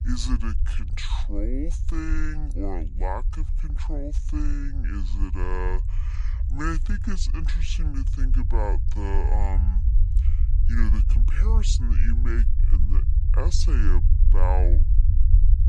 is it a control thing or a lack of control thing? Is it a, I mean, I think it's interesting to think about the, um, you know, the comparison that you make in the essay about